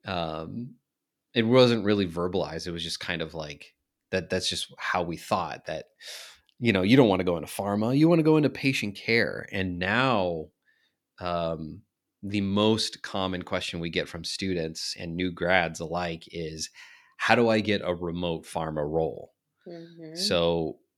it wasn't really verbalized. It was just kind of like that. That's just how we thought that, you know, you don't want to go into pharma, you want to go into patient care. And now, um, the most common question we get from students and new grads alike is how do I get a remote pharma role? Mm-hmm. So,